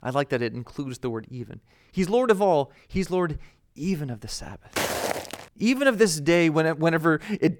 I like that it includes the word even. He's Lord of all. He's Lord even of the Sabbath. Even of this day, when it, whenever it